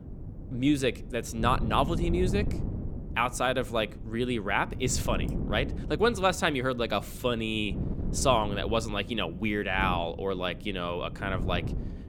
music that's not novelty music outside of like really rap is funny, right? Like when's the last time you heard like a funny song that wasn't like, you know, weird owl or like, you know, a kind of like,